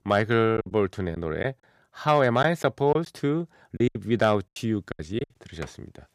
Michael Bolton의 노래 How Am I Supposed to Live Without You까지 들으셨습니다.